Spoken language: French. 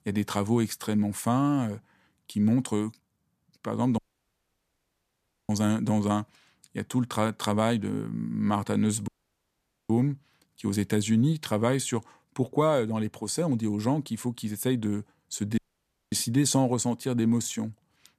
Il y a des travaux extrêmement fins euh, qui montrent, euh, par exemple dans un dans un il y a tout le tra- travail de Martha Nussbaum qui aux États-Unis travaille sur pourquoi euh, dans les procès on dit aux gens qu'il faut qu'ils essayent de se décider sans ressentir d'émotion.